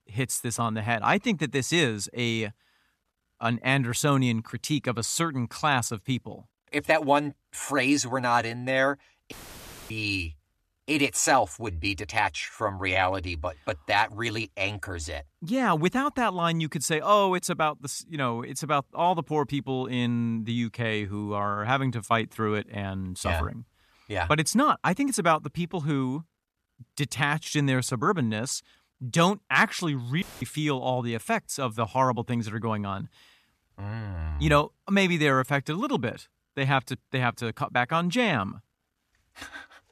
hits this on the head. I think that this is a an andersonian critique of a certain class of people. If that one phrase were not in there, be it itself would be detached from reality, but but that really anchors it. Yeah, without that line, you could say, "Oh, it's about the you know, it's about all the poor people in the UK who are having to fight through it and suffering." Yeah, yeah. but it's not. I think it's about the people who, detached in their suburbanness, don't actually really feel all the effects of the horrible things that are going on. Mm. You know, maybe they're affected a little bit. They have to they have to cut back on jam.